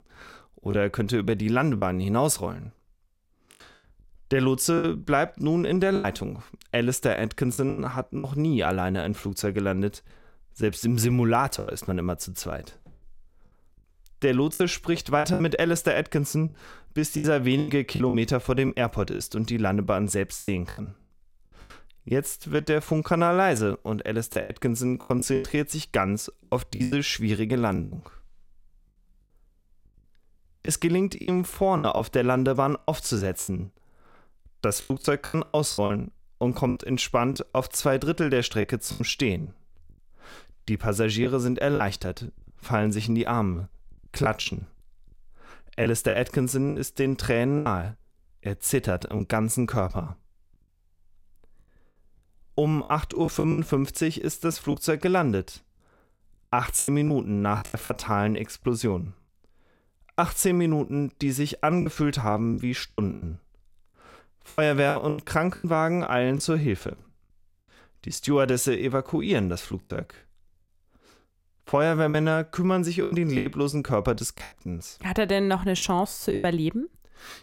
oder er könnte über die Landebahn hinausrollen. Der Lotse bleibt nun in der Leitung. Alistair Atkinson hat noch nie alleine ein Flugzeug gelandet, selbst im Simulator ist man immer zu zweit. Der Lotse spricht weiter mit Alistair Atkinson, bis dieser wenige Kilometer vor dem Airport ist und die Landebahn selbst sehen kann. Jetzt wird der Funkkanal leise und Alistair Atkinson konzentriert sich ganz auf diese schwierige Landung. Es gelingt ihm vorne auf der Landebahn aufzusetzen. Das Flugzeug kann ausrollen und kommt entspannt auf zwei Drittel der Strecke zum Stehen. Die Passagiere sind erleichtert, fallen sich in die Arme. Klatschen. Alistair Atkinson ist den Tränen nahe. Er zittert im ganzen Körper. Um 8.55 Uhr ist das Flugzeug gelandet. 18 Minuten nach der fatalen Explosion. 18 Minuten, die sich angefühlt haben wie Stunden. Feuerwehr und Krankenwagen eilen zur Hilfe. Die Stewardesse evakuieren das Flugzeug. Feuerwehrmänner kümmern sich um den leblosen Körper des Captains. Hat er denn noch eine Chance zu überleben?